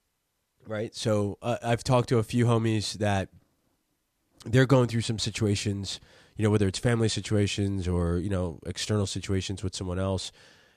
right? So uh, I've talked to a few homies that. They're going through some situations, you know, whether it's family situations or you know external situations with someone else.